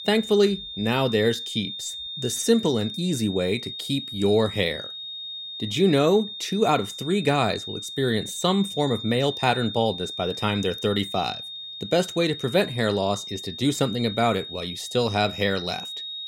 Thankfully, now there's keeps. The simple and easy way to keep your hair. Did you know? Two out of three guys will experience some form of male pattern baldness by the time they're 35. The best way to prevent hair loss is to do something about it while you still have hair left.